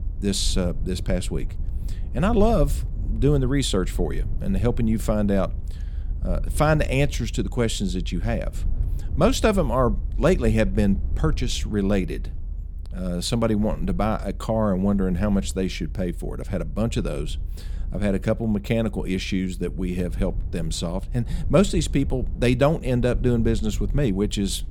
this uh, this past week. And I love doing the research for you and helping you find out uh, find the answers to the questions that you have. Most of them are lately have been purchase related. Uh, somebody wanting to buy a car and wondering how much they should pay for it. I've had a bunch of those. I've had a couple of mechanical issues that we have helped them solve. And most of these people, they don't end up doing business with me, which is